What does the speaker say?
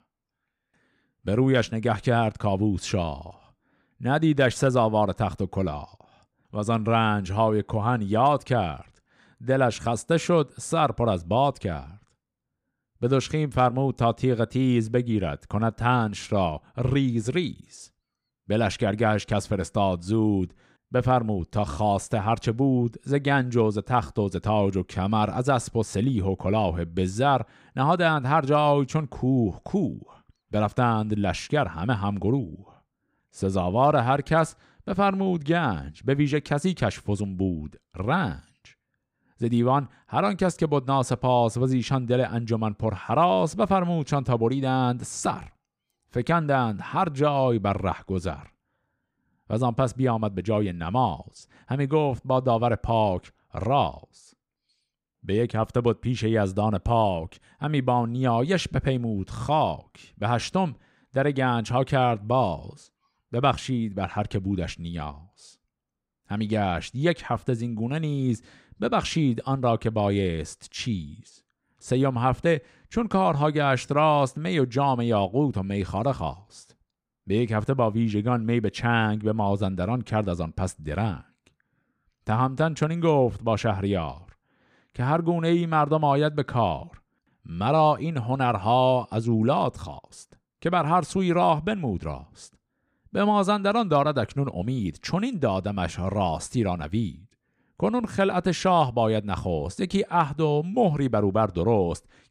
به رویش نگه کرد کاووس شاه ندیدش سزاوار تخت و کلا و از آن رنج های کوهن یاد کرد دلش خسته شد سر پر از باد کرد به دشخیم فرمود تا تیغ تیز بگیرد کند تنش را ریز ریز به گرگش کس فرستاد زود بفرمود تا خواسته هرچه بود ز گنج و ز تخت و ز تاج و کمر از اسب و سلیح و کلاه بزر نهادند هر جای چون کوه کوه برفتند لشکر همه هم گروه سزاوار هر کس بفرمود گنج به ویژه کسی کش بود رنج ز دیوان هر کس که بود ناسپاس و زیشان دل انجمن پر حراس بفرمود چون تا بریدند سر فکندند هر جای بر ره گذر و از آن پس بی آمد به جای نماز همی گفت با داور پاک راز به یک هفته بود پیش یزدان پاک همی با نیایش به پیمود خاک به هشتم در گنج ها کرد باز ببخشید بر هر که بودش نیاز همی گشت یک هفته زینگونه نیز ببخشید آن را که بایست چیز سیم هفته چون کارها گشت راست می و جام یاقوت و میخاره خواست به یک هفته با ویژگان می به چنگ به مازندران کرد از آن پس درنگ تهمتن چون این گفت با شهریار که هر گونه ای مردم آید به کار مرا این هنرها از اولاد خواست که بر هر سوی راه بنمود راست به مازندران دارد اکنون امید چون این دادمش راستی را نوید کنون خلعت شاه باید نخواست یکی عهد و مهری بروبر درست